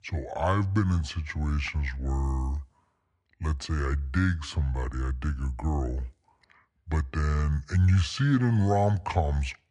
So I've been in situations where, let's say, I dig somebody, I dig a girl, but then and you see it in rom coms